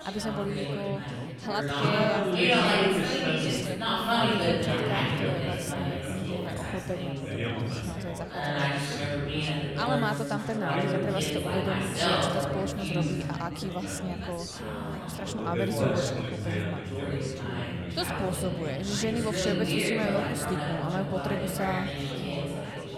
aby sme boli ako hladké, jak, ak ako mladé dievčatka, ktoré vlastne nikdy nemajú ochlpenie a podobne. To už naozaj zachádzam ďaleko. Ale má to tam ten nádych a treba si to uvedomiť, že čo tá spoločnosť robí a aký vlastne ako, ako, strašnú averziu voči ochlpeniu má. To spôsobuje, že ženy vo všeobecnosti majú veľkú stigmu a majú potrebu sa uh,